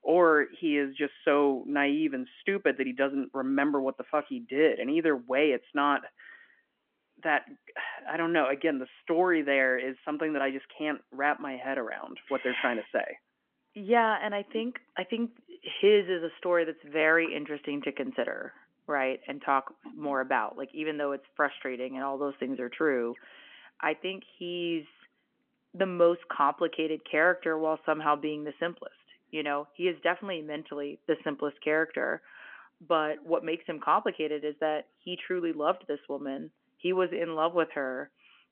or he is just so naive and stupid that he doesn't remember what the fuck he did. And either way, it's not that I don't know. Again, the story there is something that I just can't wrap my head around, what they're trying to say. Yeah, and I think I think his is a story that's very interesting to consider, right? And talk more about. Like even though it's frustrating and all those things are true. I think he's the most complicated character while somehow being the simplest you know he is definitely mentally the simplest character but what makes him complicated is that he truly loved this woman he was in love with her